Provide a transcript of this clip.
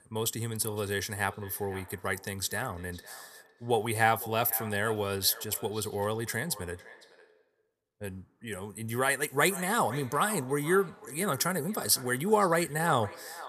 Most of human civilization happened before we could write things down, and what we have left from there was just what was orally transmitted. And you know, and you're right, like right now. I mean, Brian, where you're, you know, I'm trying to advise where you are right now,